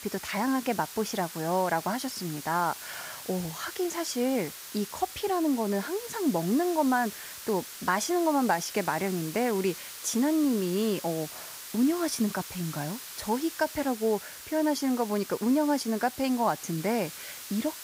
다양하게 맛보시라고요. 라고 하셨습니다. 오 하긴 사실 이 커피라는 거는 항상 먹는 것만 또 마시는 것만 마시게 마련인데 우리 진아님 님이 어, 운영하시는 카페인가요? 저희 카페라고 표현하시는 거 보니까 운영하시는 카페인 것 같은데